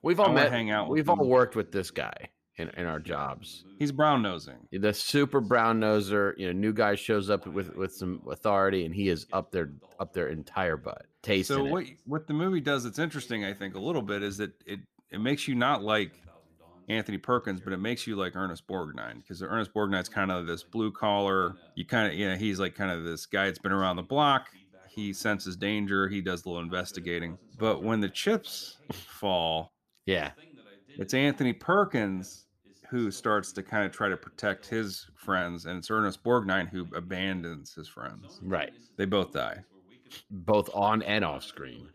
don't all met, hang out. With we've him. all worked with this guy in, in our jobs. He's brown nosing. The super brown noser. You know, new guy shows up with with some authority, and he is up there, up their entire butt. Taste. So what it. what the movie does that's interesting, I think a little bit is that it. It makes you not like Anthony Perkins, but it makes you like Ernest Borgnine. Because Ernest Borgnine's kind of this blue collar. You kinda you know, he's like kind of this guy that's been around the block. He senses danger. He does a little investigating. But when the chips fall, yeah. It's Anthony Perkins who starts to kind of try to protect his friends, and it's Ernest Borgnine who abandons his friends. Right. They both die. Both on and off screen.